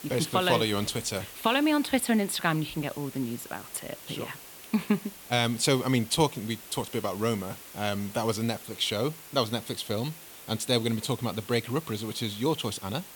basically can follow, follow you on Twitter. Follow me on Twitter and Instagram. And you can get all the news about it. But, sure. Yeah. um, so I mean talking we talked a bit about Roma um, that was a Netflix show that was a Netflix film and today we're going to be talking about The Breaker is which is your choice Anna